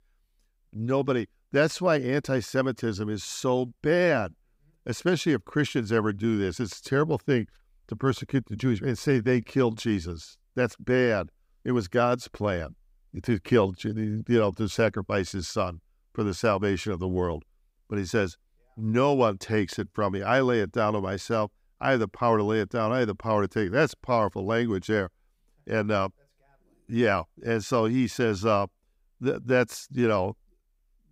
nobody. That's why anti-Semitism is so bad, especially if Christians ever do this. It's a terrible thing to persecute the Jews and say they killed Jesus. That's bad. It was God's plan to kill, you know, to sacrifice His Son for the salvation of the world. But He says, "No one takes it from me. I lay it down on myself. I have the power to lay it down. I have the power to take." It. That's powerful language there, and uh, yeah. And so He says, uh, th- "That's you know."